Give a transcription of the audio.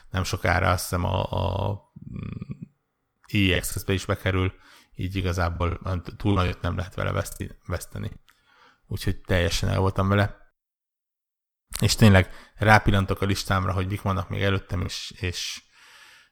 nem sokára, azt hiszem a AI is bekerül, így igazából túl nagyot nem lehet vele veszteni úgyhogy teljesen el voltam vele. És tényleg rápillantok a listámra, hogy mik vannak még előttem, és, és